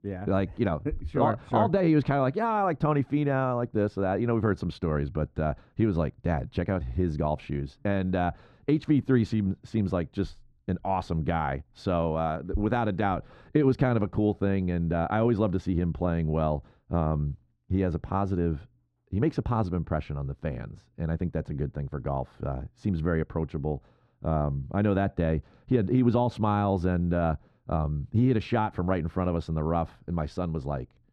Yeah. Like, you know, sure, all, sure. all day he was kind of like, yeah, I like Tony Fina like this or that. You know, we've heard some stories, but uh, he was like, dad, check out his golf shoes. And uh, HV3 seem, seems like just an awesome guy. So uh, without a doubt, it was kind of a cool thing. And uh, I always love to see him playing well. Um, he has a positive he makes a positive impression on the fans. And I think that's a good thing for golf. Uh, seems very approachable. Um, I know that day he had, he was all smiles and, uh, um, he hit a shot from right in front of us in the rough. And my son was like